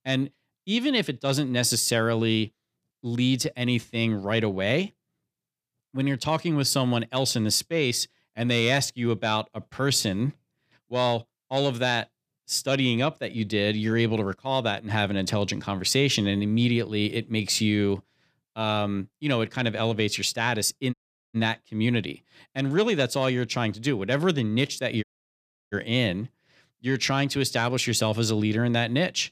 and even if it doesn't necessarily Lead to anything right away. When you're talking with someone else in the space and they ask you about a person, well, all of that studying up that you did, you're able to recall that and have an intelligent conversation. And immediately it makes you, um, you know, it kind of elevates your status in that community. And really, that's all you're trying to do. Whatever the niche that you're in, you're trying to establish yourself as a leader in that niche.